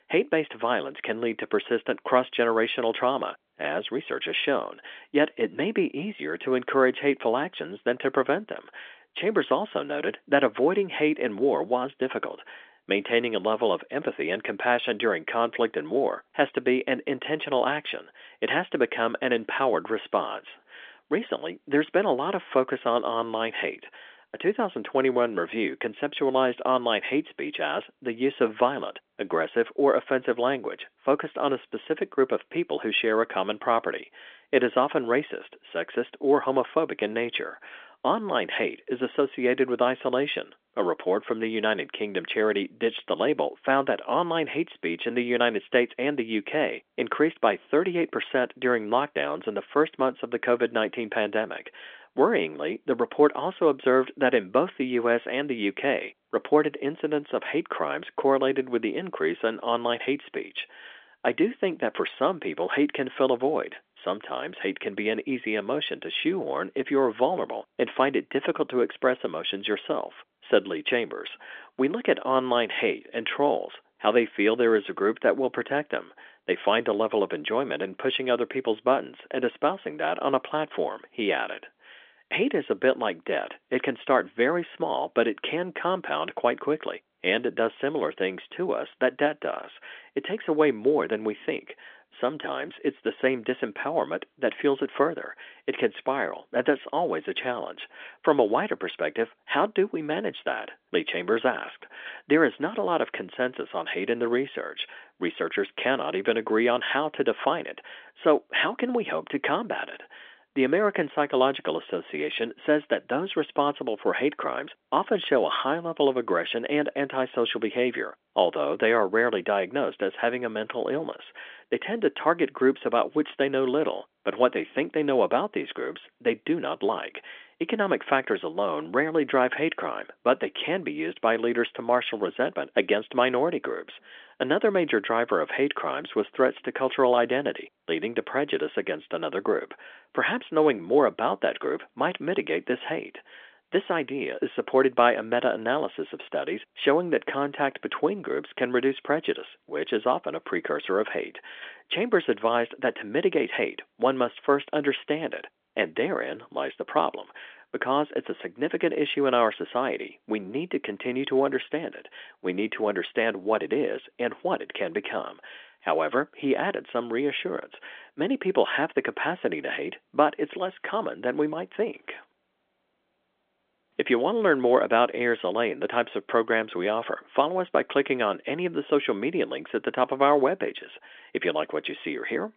Hate based violence can lead to persistent cross generational trauma, as research has shown, yet it may be easier to encourage hateful actions than to prevent them. Chambers also noted that avoiding hate in war was difficult. Maintaining a level of empathy and compassion during conflict and war has to be an intentional action, it has to become an empowered response. Recently, there's been a lot of focus on online hate. A 2021 review conceptualized online hate speech as the use of violent, aggressive, or offensive language focused on a specific group of people who share a common property. It is often racist, sexist, or homophobic in nature. Online hate is associated with isolation. A report from the United Kingdom charity Ditch the Label found that online hate speech in the United States and the UK increased by 38% during lockdowns in the first months of the COVID 19 pandemic. Worryingly, the report also observed that in both the US and the UK, reported incidents of hate crimes correlated with the increase in online hate speech. I do think that for some people, hate can fill a void. Sometimes, hate can be an easy emotion to shoehorn if you are vulnerable and find it difficult to express emotions yourself, said Lee Chambers. We look at online hate and trolls, how they feel there is a group that will protect them. They find a level of enjoyment in pushing other people's buttons and espousing that on a platform, he added. Hate is a bit like debt, it can start very small, but it can compound quite quickly. And it does similar things to us that debt does. It takes away more than we think. Sometimes it's the same disempowerment that fuels it further. It can spiral, and that's always a challenge. From a wider perspective, how do we manage that? Lee Chambers asked. There is not a lot of consensus on hate in the research. Researchers cannot even agree on how to define it. So, how can we hope to combat it? The American Psychological Association says that those responsible for hate crimes often show a high level of aggression and antisocial behavior, although they are rarely diagnosed as having a mental illness. They tend to target groups about which they know little. But what they think they know about these groups, they do not like. Economic factors alone rarely drive hate crime, but they can be used by leaders to marshal resentment against minority groups. Another major driver of hate crimes was threats to cultural identity, leading to prejudice against another group. Perhaps knowing more about that group might mitigate this hate. This idea is supported by a meta analysis of studies showing that contact between groups can reduce prejudice, which is often a precursor of hate. Chambers advised that to mitigate hate, one must first understand it, and therein lies the problem. Because it's a significant issue in our society, we need to continue to understand it. We need to understand what it is and what it can become. However, he added some reassurance many people have the capacity to hate, but it's less common than we might think. If you want to learn more about Ayers Elaine, the types of programs we offer, follow us by clicking on any of the social media links at the top of our webpages. If you like what you see or hear,